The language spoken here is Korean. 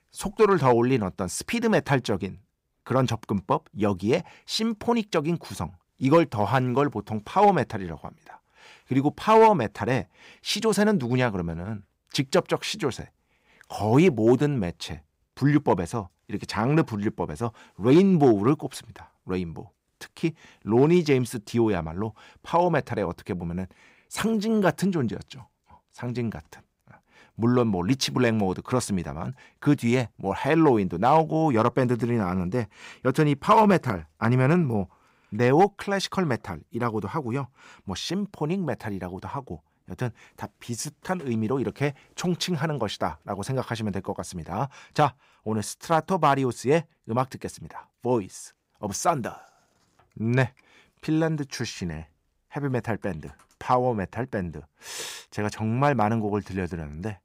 속도를 더 올린 어떤 스피드 메탈적인 그런 접근법 여기에 심포닉적인 구성 이걸 더한 걸 보통 파워 메탈이라고 합니다. 그리고 파워 메탈의 시조세는 누구냐 그러면은 직접적 시조세 거의 모든 매체 분류법에서 이렇게 장르 분류법에서 레인보우를 꼽습니다. 레인보우 특히 로니 제임스 디오야말로 파워 메탈에 어떻게 보면은 상징 같은 존재였죠. 상징 같은. 물론 뭐 리치 블랙 모드 그렇습니다만 그 뒤에 뭐 할로윈도 나오고 여러 밴드들이 나오는데 여튼 이 파워 메탈 아니면은 뭐 네오 클래시컬 메탈이라고도 하고요. 뭐 심포닉 메탈이라고도 하고 여튼 다 비슷한 의미로 이렇게 총칭하는 것이다라고 생각하시면 될것 같습니다. 자, 오늘 스트라토 바리오스의 음악 듣겠습니다. 보이스 오브 썬더. 네. 핀란드 출신의 헤비 메탈 밴드, 파워 메탈 밴드. 제가 정말 많은 곡을 들려드렸는데